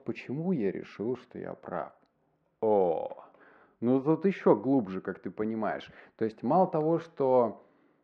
почему я решил, что я прав. О! Ну, тут еще глубже, как ты понимаешь. То есть мало того, что